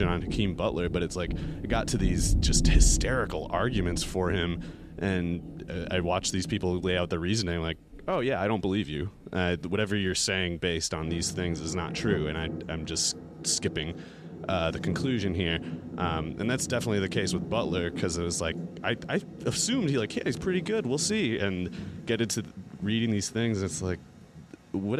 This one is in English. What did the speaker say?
on Hakeem Butler, but it's like I got to these just hysterical arguments for him, and I watched these people lay out their reasoning, like oh yeah i don't believe you uh, whatever you're saying based on these things is not true and I, i'm just skipping uh, the conclusion here um, and that's definitely the case with butler because it was like I, I assumed he like yeah he's pretty good we'll see and get into reading these things and it's like